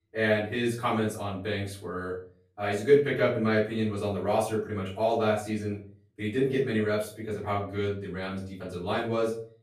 and his comments on banks were uh, he's a good pickup in my opinion was on the roster pretty much all last season he didn't get many reps because of how good the rams defensive line was